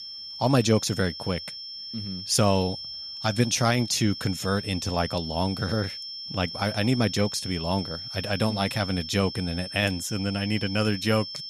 all my jokes are very quick. Mm-hmm. So I've been trying to convert into like a longer like I, I need my jokes to be longer. I I don't mm-hmm. like having a joke and then it ends and then I need another joke,